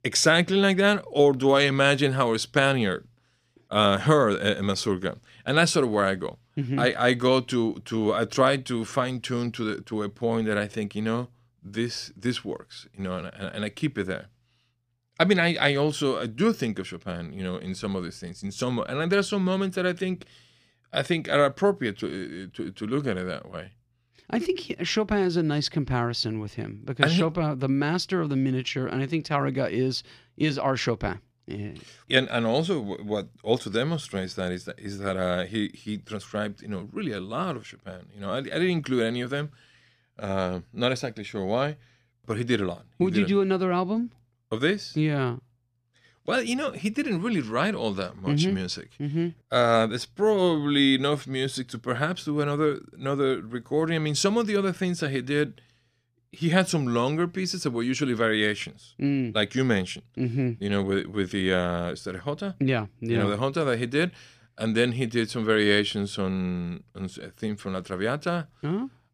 exactly like that, or do I imagine how a Spaniard uh, heard a masurka? And that's sort of where I go. Mm-hmm. I, I go to, to I try to fine tune to the, to a point that I think you know this this works, you know, and I, and I keep it there. I mean, I, I also I do think of Chopin, you know, in some of these things, in some, and there are some moments that I think. I think are appropriate to, to to look at it that way. I think he, Chopin has a nice comparison with him because think, Chopin, the master of the miniature, and I think Taraga is is our Chopin. Yeah. And and also what also demonstrates that is that is that uh, he he transcribed you know really a lot of Chopin. You know I, I didn't include any of them. Uh, not exactly sure why, but he did a lot. He Would did you a, do another album of this? Yeah. Well, you know, he didn't really write all that much mm-hmm. music. Mm-hmm. Uh, there's probably enough music to perhaps do another another recording. I mean, some of the other things that he did, he had some longer pieces that were usually variations, mm. like you mentioned. Mm-hmm. You know, with with the jota? Uh, yeah, yeah, you know the jota that he did, and then he did some variations on, on a theme from La Traviata, huh?